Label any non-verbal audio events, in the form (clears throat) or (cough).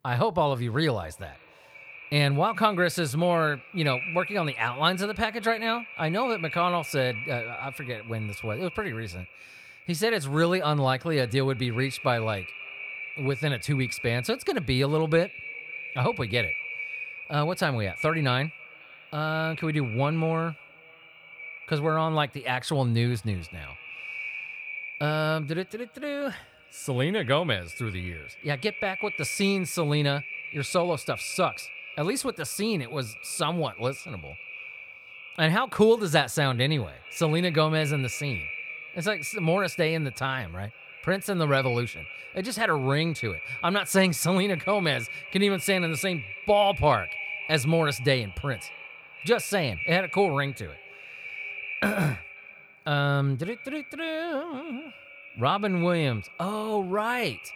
I hope all of you realize that. And while Congress is more, you know, working on the outlines of the package right now, I know that McConnell said, uh, I forget when this was, it was pretty recent. He said it's really unlikely a deal would be reached by like within a two week span. So it's going to be a little bit. I hope we get it. Uh, what time are we at? 39. Uh, can we do one more? Because we're on like the actual news, news now. Um, Selena Gomez through the years, yeah. Get back with the scene, Selena. Your solo stuff sucks. At least with the scene, it was somewhat listenable. And how cool does that sound, anyway? Selena Gomez in the scene. It's like Morris Day in the time, right? Prince in the revolution. It just had a ring to it. I'm not saying Selena Gomez can even stand in the same ballpark as Morris Day and Prince. Just saying, it had a cool ring to it. (clears throat) um, Robin Williams. Oh, right.